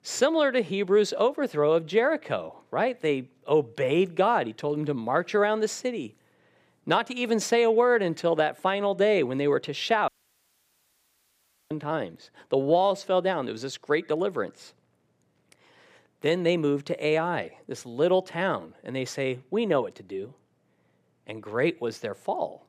Similar to Hebrews' overthrow of Jericho, right? They obeyed God. He told them to march around the city, not to even say a word until that final day when they were to shout seven times. The walls fell down, there was this great deliverance then they move to ai this little town and they say we know what to do and great was their fall